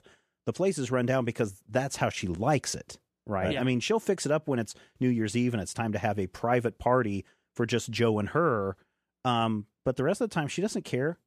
The place is run down because that's how she likes it, right? Yeah. I mean, she'll fix it up when it's New Year's Eve and it's time to have a private party for just Joe and her. Um, but the rest of the time she doesn't care